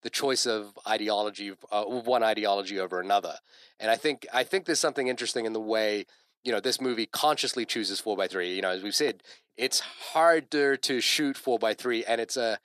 the choice of ideology, uh, one ideology over another, and I think I think there's something interesting in the way you know this movie consciously chooses four by three. You know, as we've said, it's harder to shoot four by three, and it's a